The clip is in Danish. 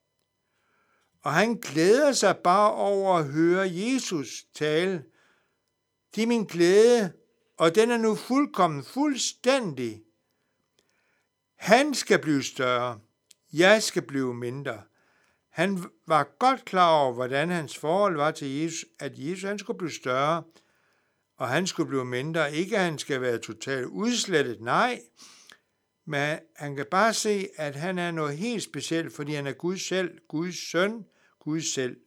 Og han glæder sig bare over at høre Jesus tale. Det er min glæde, og den er nu fuldkommen, fuldstændig. Han skal blive større. Jeg skal blive mindre. Han var godt klar over, hvordan hans forhold var til Jesus, at Jesus han skulle blive større, og han skulle blive mindre. Ikke at han skal være totalt udslettet, nej. Men han kan bare se, at han er noget helt specielt, fordi han er Gud selv, Guds søn, Gud selv.